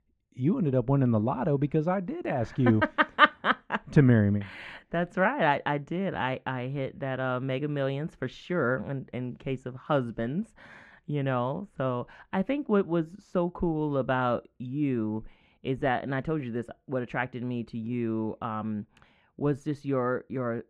you ended up winning the lotto because I did ask you to marry me. That's right. I, I did. I, I hit that uh, mega millions for sure in in case of husbands, you know. So I think what was so cool about you is that and I told you this what attracted me to you, um was just your your